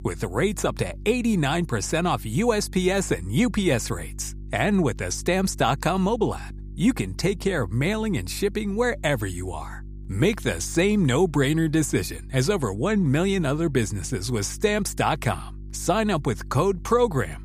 With rates up to 89% off USPS and UPS rates. And with the Stamps.com mobile app, you can take care of mailing and shipping wherever you are. Make the same no brainer decision as over 1 million other businesses with Stamps.com. Sign up with Code PROGRAM